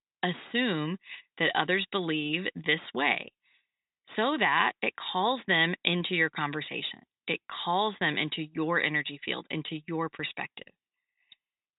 Assume that others believe this way so that it calls them into your conversation. It calls them into your energy field, into your perspective.